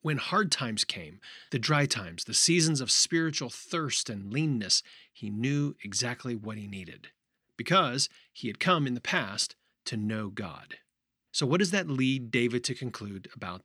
when hard times came, the dry times, the seasons of spiritual thirst and leanness, he knew exactly what he needed because he had come in the past to know God. So, what does that lead David to conclude about